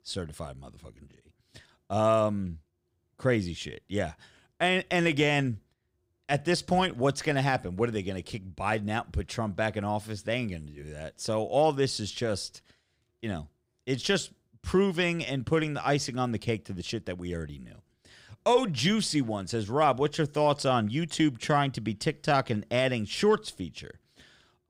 certified motherfucking G. Um, crazy shit, yeah. And and again, at this point, what's going to happen? What are they going to kick Biden out and put Trump back in office? They ain't going to do that. So all this is just, you know, it's just proving and putting the icing on the cake to the shit that we already knew. Oh, juicy one says Rob. What's your thoughts on YouTube trying to be TikTok and adding Shorts feature?